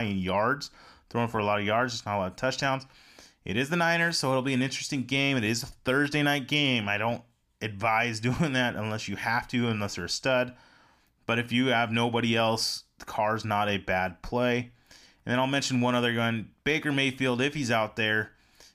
in yards, throwing for a lot of yards. There's not a lot of touchdowns. It is the Niners, so it'll be an interesting game. It is a Thursday night game. I don't advise doing that unless you have to, unless you're a stud. But if you have nobody else, the car's not a bad play. And then I'll mention one other guy Baker Mayfield, if he's out there.